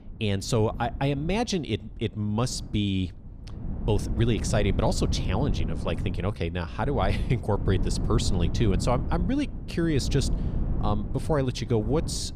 and so I, I imagine it it must be both really exciting but also challenging of like thinking okay now how do i incorporate this personally too and so i'm, I'm really curious just um, before i let you go what's